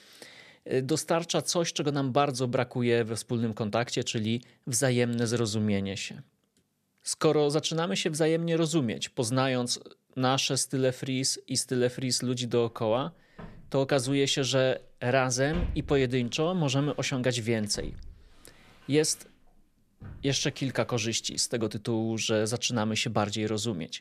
Dostarcza coś, czego nam bardzo brakuje we wspólnym kontakcie, czyli wzajemne zrozumienie się. Skoro zaczynamy się wzajemnie rozumieć, poznając nasze style frizz i style frizz ludzi dookoła, to okazuje się, że razem i pojedynczo możemy osiągać więcej. Jest jeszcze kilka korzyści z tego tytułu, że zaczynamy się bardziej rozumieć.